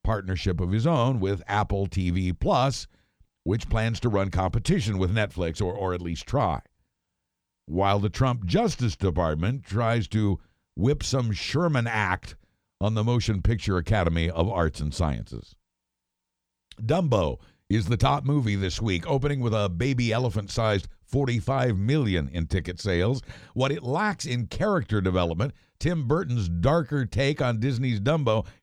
partnership of his own with Apple TV Plus which plans to run competition with Netflix or or at least try. While the Trump Justice Department tries to whip some Sherman Act on the motion picture academy of arts and sciences dumbo is the top movie this week opening with a baby elephant sized 45 million in ticket sales what it lacks in character development tim burton's darker take on disney's dumbo